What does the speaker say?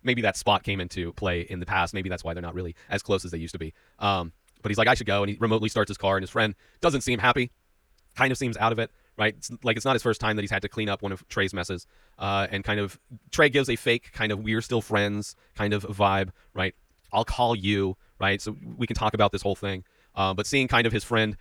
Maybe that spot came into play in the past. Maybe that's why they're not really as close as they used to be. Um, but he's like, I should go. And he remotely starts his car, and his friend doesn't seem happy. Kind of seems out of it, right? It's like it's not his first time that he's had to clean up one of Trey's messes. Uh, and kind of Trey gives a fake, kind of, we're still friends kind of vibe, right? I'll call you, right? So we can talk about this whole thing. Um, but seeing kind of his friend